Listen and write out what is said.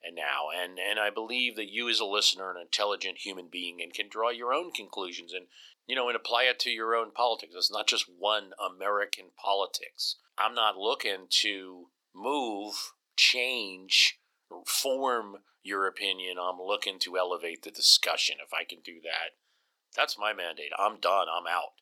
And now, and and I believe that you, as a listener, an intelligent human being, and can draw your own conclusions, and you know, and apply it to your own politics. It's not just one American politics. I'm not looking to move, change, form your opinion. I'm looking to elevate the discussion. If I can do that, that's my mandate. I'm done. I'm out.